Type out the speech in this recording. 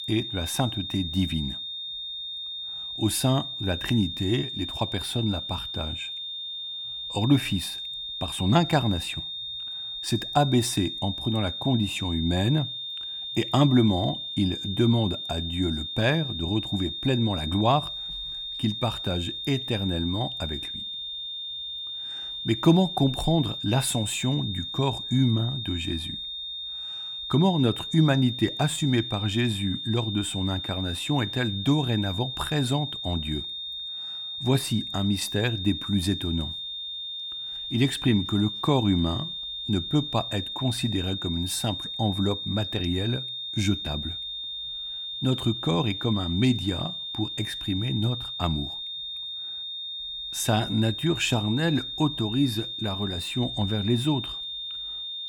et de la sainteté divine. Au sein de la Trinité, les trois personnes la partagent. Or le Fils, par son incarnation, s'est abaissé en prenant la condition humaine et humblement, il demande à Dieu le Père de retrouver pleinement la gloire qu'il partage éternellement avec lui. Mais comment comprendre l'ascension du corps humain de Jésus Comment notre humanité assumée par Jésus lors de son incarnation est-elle dorénavant présente en Dieu Voici un mystère des plus étonnants. Il exprime que le corps humain ne peut pas être considéré comme une simple enveloppe matérielle jetable. Notre corps est comme un média pour exprimer notre amour. Sa nature charnelle autorise la relation envers les autres.